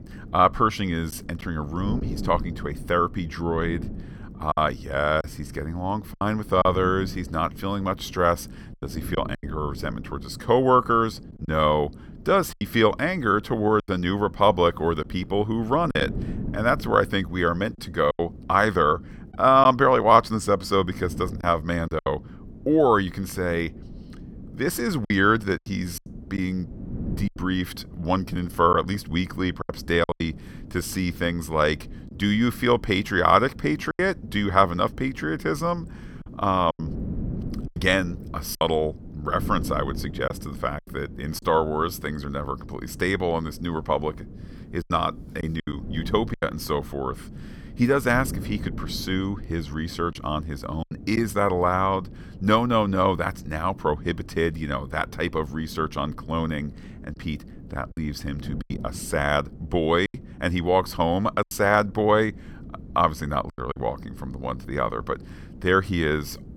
uh, pershing is entering a room he's talking to a therapy droid uh, yes he's getting along fine with others he's not feeling much stress does he feel anger or resentment towards his coworkers no does he feel anger toward the new republic or the people who run it and that's where i think we are meant to go either uh, I'm barely watching this episode because it doesn't have Mando. Or you can say, This is weird that he's being debriefed. One can infer at least weekly, perhaps daily, to see things like Do you feel patriotic, Patriot? Do you have enough patriotism? Um, again, a subtle reference, I would suggest, to the fact that in Star Wars, things are never completely stable, and this new republic is not a new utopia, and so forth. He does ask if he could pursue his research on his own. Is that allowed? No, no, no, that's now prohibited, you know, that type of research on cloning. And Pete, that leaves him to be a sad boy. And he walks home a sad boy. Obviously, not literally walking from the one to the other, but there he is